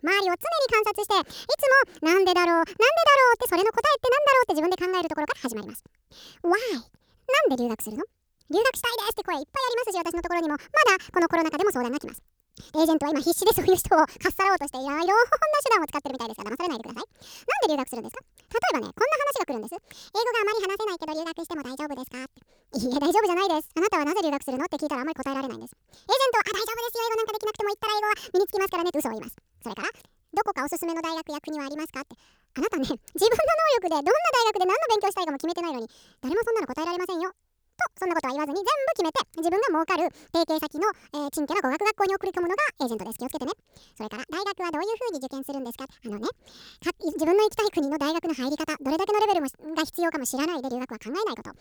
りを常に観察して、いつも、なんでだろう、なんでだろうって、それの答えってなんだろうって自分で考えるところから始まります。why。なんで留学するの留学したいですって声いっぱいありますし、私のところにもまだこのコロナ禍でも相談が来ますで。エージェントは今必死でそういう人をかっさらおうとしていろんな手段を使ってるみたいですが、騙されないでください。なんで留学するんですか。例えばね、こんな話が来るんです。英語があまり話せないけど留学しても大丈夫ですか。っていいえ、大丈夫じゃないです。あなたはなぜ留学するのって聞いたらあんまり答えられないんです。エージェントは「あ大丈夫ですよ英語なんかできなくても行ったら英語は身につきますからね」と嘘を言いますそれから「どこかおすすめの大学や国はありますか?」って「あなたね自分の能力でどんな大学で何の勉強したいかも決めてないのに誰もそんなの答えられませんよ」とそんなことは言わずに全部決めて自分が儲かる提携先の賃貸な語学学校に送り込むのがエージェントです気をつけてね。それから大学はどういういうに受験するんですかあのね自分の行きたい国の大学の入り方どれだけのレベルもが必要かも知らないで留学は考えないこと